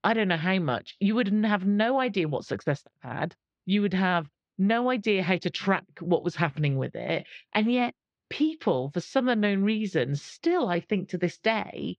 I don't know how much, you wouldn't have no idea what success that had. You would have no idea how to track what was happening with it. And yet, people, for some unknown reason, still, I think to this day,